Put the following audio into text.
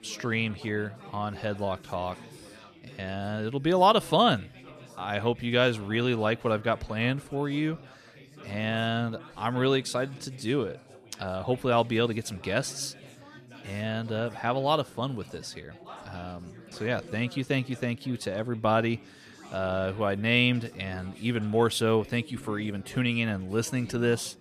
stream here on Headlock Talk, and it'll be a lot of fun. I hope you guys really like what I've got planned for you, and I'm really excited to do it. Uh, hopefully, I'll be able to get some guests and uh, have a lot of fun with this here. Um, so, yeah, thank you, thank you, thank you to everybody uh, who I named, and even more so, thank you for even tuning in and listening to this.